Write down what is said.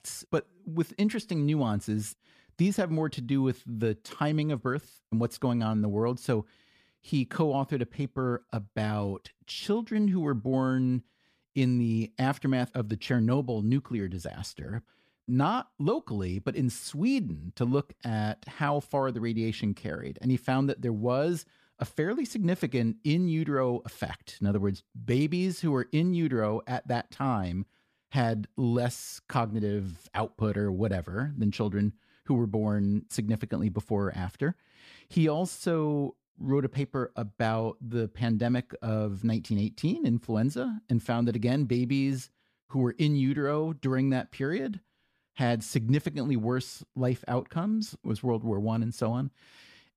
but with interesting nuances. These have more to do with the timing of birth and what's going on in the world. So he co authored a paper about children who were born in the aftermath of the Chernobyl nuclear disaster, not locally, but in Sweden to look at how far the radiation carried. And he found that there was a fairly significant in utero effect. In other words, babies who were in utero at that time had less cognitive output or whatever than children who were born significantly before or after. He also wrote a paper about the pandemic of 1918 influenza and found that again babies who were in utero during that period had significantly worse life outcomes it was World War 1 and so on.